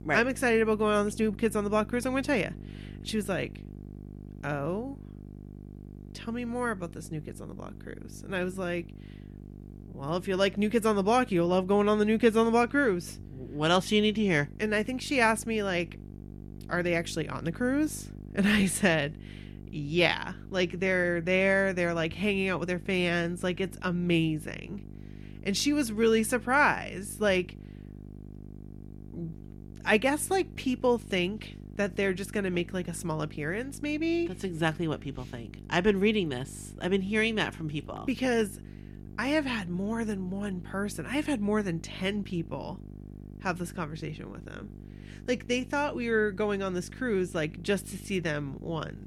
right. I'm excited about going on this new Kids on the Block cruise. I'm going to tell you. She was like, oh, tell me more about this new Kids on the Block cruise. And I was like, well, if you like New Kids on the Block, you'll love going on the New Kids on the Block cruise. What else do you need to hear? And I think she asked me like. Are they actually on the cruise? And I said, yeah. Like they're there, they're like hanging out with their fans. Like it's amazing. And she was really surprised. Like, I guess like people think that they're just going to make like a small appearance, maybe. That's exactly what people think. I've been reading this, I've been hearing that from people. Because I have had more than one person, I've had more than 10 people have this conversation with them. Like they thought we were going on this cruise, like just to see them